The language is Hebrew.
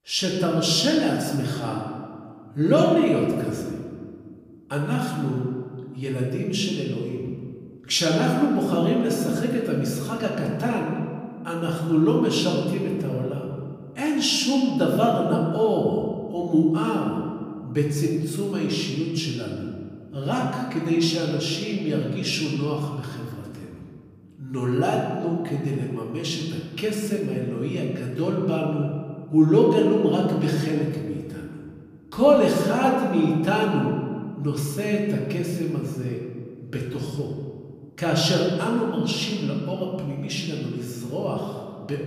שתרשה לעצמך לא להיות כזה? אנחנו ילדים של אלוהים. כשאנחנו בוחרים לשחק את המשחק הקטן, אנחנו לא משרתים את העולם. אין שום דבר נאור או מואר. בצמצום האישיות שלנו, רק כדי שאנשים ירגישו נוח בחברתנו. נולדנו כדי לממש את הקסם האלוהי הגדול בנו, הוא לא גלום רק בחלק מאיתנו. כל אחד מאיתנו נושא את הקסם הזה בתוכו. כאשר אנו מרשים לאור הפנימי שלנו לזרוח